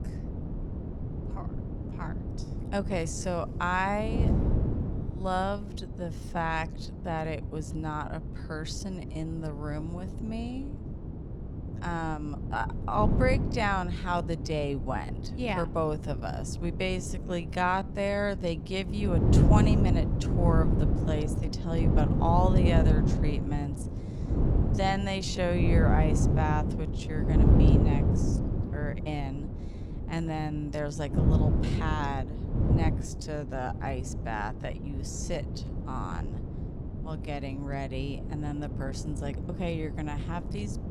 part part okay so i loved the fact that it was not a person in the room with me um i'll break down how the day went yeah. for both of us we basically got there they give you a 20 minute tour of the place they tell you about all the other treatments then they show you your ice bath, which you're going to be next or in. And then there's like a little pad next to the ice bath that you sit on while getting ready. And then the person's like, okay, you're going to have these